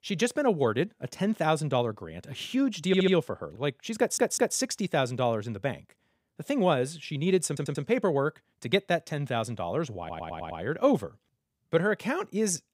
She'd just been awarded a $10,000 grant, a huge deal for her. Like she's got $60,000 in the bank. The thing was, she needed some paperwork to get that $10,000 wired over. But her account is